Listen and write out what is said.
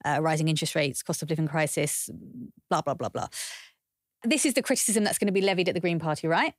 uh, rising interest rates, cost of living crisis, blah, blah, blah, blah this is the criticism that's going to be levied at the green party right